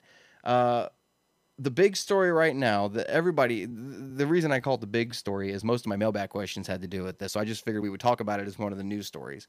uh, the big story right now that everybody—the reason I call it the big story—is most of my mailback questions had to do with this. So I just figured we would talk about it as one of the news stories.